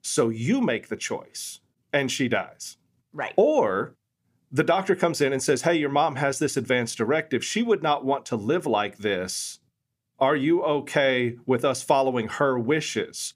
So you make the choice and she dies. Right. Or the doctor comes in and says, Hey, your mom has this advanced directive. She would not want to live like this. Are you okay with us following her wishes